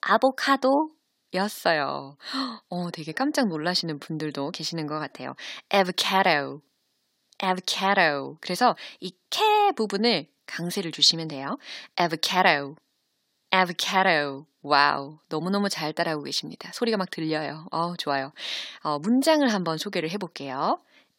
아보카도 였어요. 어, 되게 깜짝 놀라시는 분들도 계시는 것 같아요. avocado. a v o c a 그래서 이캐 부분을 강세를 주시면 돼요. avocado. a v o c a 와우. 너무너무 잘 따라오고 계십니다. 소리가 막 들려요. 오, 좋아요. 어, 문장을 한번 소개를 해볼게요.